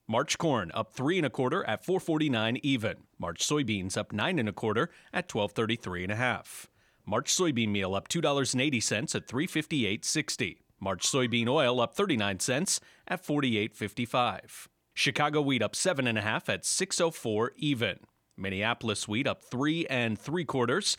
march corn up three and a quarter at 449 even march soybeans up nine and a quarter at 1233 and a half march soybean meal up $2.80 at three fifty eight sixty. march soybean oil up thirty nine cents at 48.55 chicago wheat up seven and a half at 604 even. Minneapolis wheat up three and three quarters